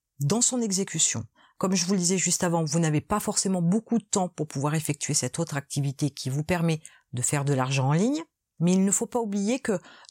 dans son exécution. Comme je vous le disais juste avant, vous n'avez pas forcément beaucoup de temps pour pouvoir effectuer cette autre activité qui vous permet de faire de l'argent en ligne. Mais il ne faut pas oublier que